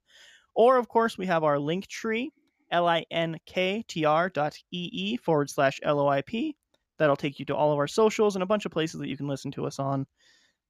Or of course we have our link tree, L-I-N-K-T-R forward slash L-O-I-P. That'll take you to all of our socials and a bunch of places that you can listen to us on.